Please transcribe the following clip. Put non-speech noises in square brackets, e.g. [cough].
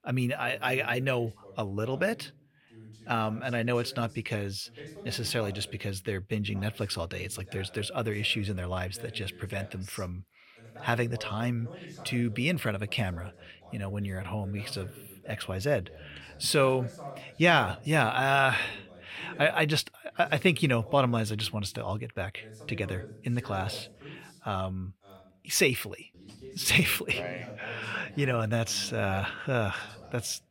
i mean, I, I, I know a little bit, um, and i know it's not because necessarily just because they're binging netflix all day. it's like there's there's other issues in their lives that just prevent yes. them from having the time to be in front of a camera, you know, when you're at home weeks of xyz. so, yeah, yeah, uh, I, I just, i think, you know, bottom line is i just want us to all get back together in the class, um, safely, safely, right. [laughs] you know, and that's, uh, uh that's